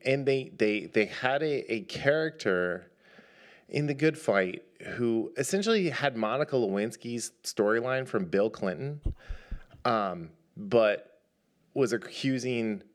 and they they they had a, a character in The Good Fight who essentially had Monica Lewinsky's storyline from Bill Clinton, um, but was accusing.